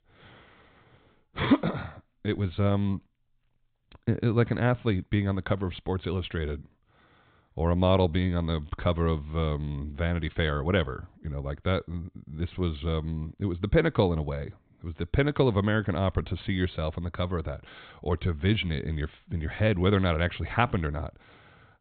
it was. Um, like an athlete being on the cover of Sports Illustrated, or a model being on the cover of um, Vanity Fair, or whatever you know, like that. This was um, it was the pinnacle in a way. It was the pinnacle of American opera to see yourself on the cover of that, or to vision it in your in your head, whether or not it actually happened or not.